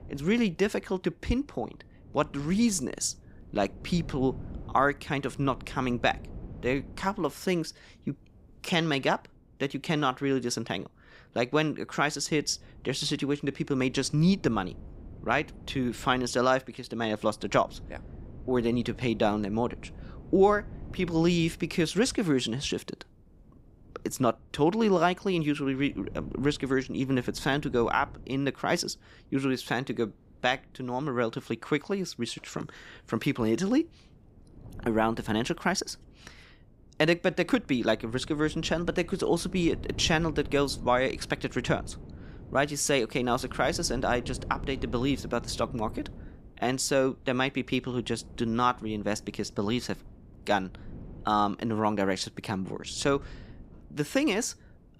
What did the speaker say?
It's really difficult to pinpoint what the reason is. Like people are kind of not coming back. There are a couple of things you can make up that you cannot really disentangle. Like when a crisis hits, there's a situation that people may just need the money right to finance their life because they may have lost their jobs yeah. or they need to pay down their mortgage or people leave because risk aversion has shifted it's not totally likely and usually re- risk aversion even if it's found to go up in the crisis usually it's found to go back to normal relatively quickly as research from, from people in italy around the financial crisis and it, but there could be like a risk aversion channel but there could also be a, a channel that goes via expected returns Right, you say okay now it's a crisis, and I just update the beliefs about the stock market, and so there might be people who just do not reinvest because beliefs have gone um, in the wrong direction, become worse. So the thing is,